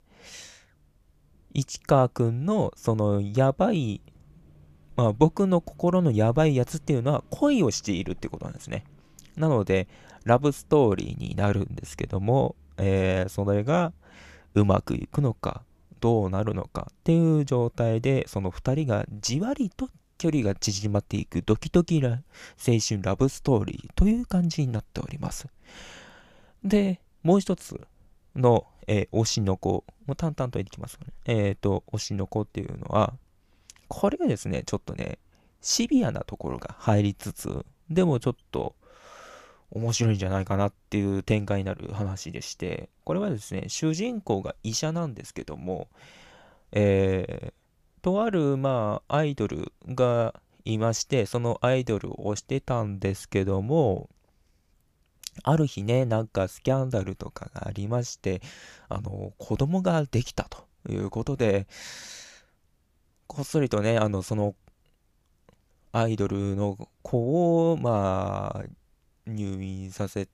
、市川くんの、その、やばい、まあ、僕の心のやばいやつっていうのは恋をしているってことなんですね。なので、ラブストーリーになるんですけども、えー、それがうまくいくのか、どうなるのかっていう状態で、その二人がじわりと距離が縮まっていくドキドキな青春ラブストーリーという感じになっております。で、もう一つの、えー、推しの子。もう淡々と言ってきますよね。えーと、推しの子っていうのは、これですね、ちょっとね、シビアなところが入りつつ、でもちょっと面白いんじゃないかなっていう展開になる話でして、これはですね、主人公が医者なんですけども、えー、とある、まあ、アイドルがいまして、そのアイドルをしてたんですけども、ある日ね、なんかスキャンダルとかがありまして、あの、子供ができたということで、ほっそりとね、あの、その、アイドルの子を、まあ、入院させ